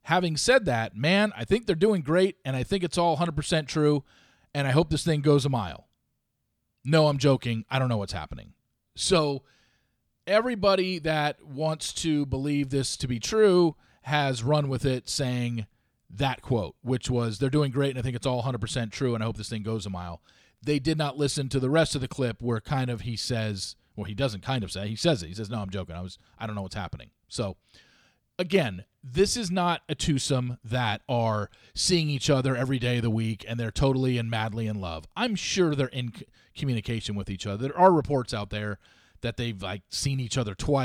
Having said that, man, I think they're doing great and I think it's all 100% true and I hope this thing goes a mile. No, I'm joking. I don't know what's happening. So, everybody that wants to believe this to be true has run with it saying that quote, which was, They're doing great and I think it's all 100% true and I hope this thing goes a mile. They did not listen to the rest of the clip, where kind of he says, well, he doesn't kind of say he says it. He says, "No, I'm joking. I was, I don't know what's happening." So, again, this is not a twosome that are seeing each other every day of the week, and they're totally and madly in love. I'm sure they're in communication with each other. There are reports out there that they've like seen each other